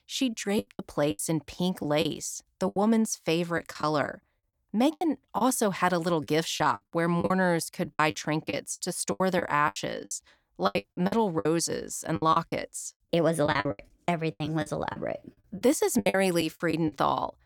she draped the place in pink lace, the woman's favorite color. Megan also had a little gift shop where mourners could buy trinkets to store their ashes, like metal roses and lockets. It was elaborate. Everything was elaborate. This is Mary Lee Friedenthal.